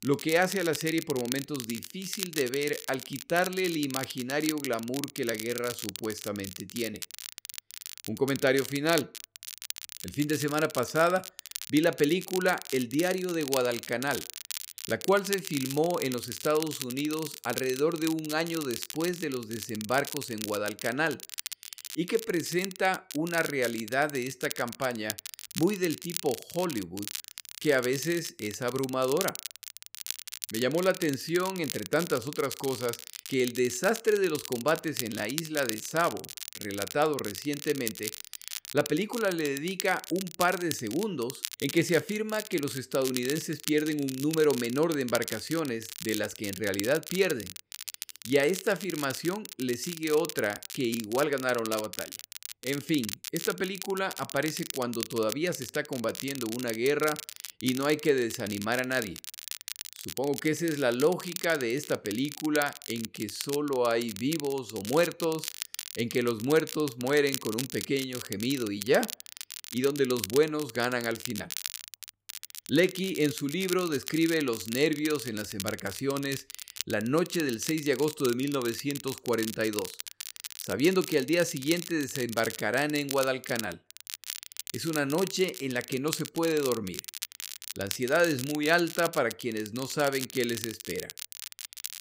Lo que hace a la serie por momentos difícil de ver al quitarle el imaginario glamour que la guerra supuestamente tiene. Un comentario final. El fin de semana pasada vi la película El diario de Guadalcanal la cual se filmó en los Estados Unidos alrededor de un año después de los desembarcos en Guadalcanal, y que presenta una realidad de esta campaña muy del tipo Hollywood, que a veces es abrumadora. Me llamó la atención, entre tantas otras cosas, que el desastre de los combates en la isla de Savo, relatado recientemente, la película le dedica un par de segundos en que se afirma que los estadounidenses pierden un número menor de embarcaciones de las que en realidad pierden, y a esta afirmación le sigue otra que igual ganaron la batalla. En fin, esta película aparece cuando todavía se está combatiendo una guerra y no hay que desanimar a nadie. Supongo que esa es la lógica de esta película en que solo hay vivos o muertos en que los muertos mueren con un pequeño gemido y ya, y donde los buenos ganan al final. Lecky, en su libro, describe los nervios en las embarcaciones la noche del 6 de agosto de 1942, sabiendo que al día siguiente desembarcarán en Guadalcanal. Es una noche en la que no se puede dormir. La ansiedad es muy alta para quienes no saben qué les espera.